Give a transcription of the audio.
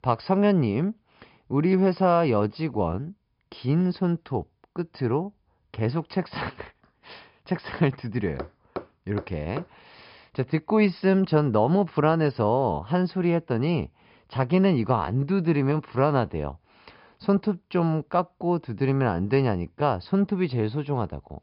박성현님, 우리 회사 여직원, 긴 손톱 끝으로 계속 책상을, 책상을 두드려요. 이렇게. 자, 듣고 있음 전 너무 불안해서 한 소리 했더니 자기는 이거 안 두드리면 불안하대요. 손톱 좀 깎고 두드리면 안 되냐니까 손톱이 제일 소중하다고.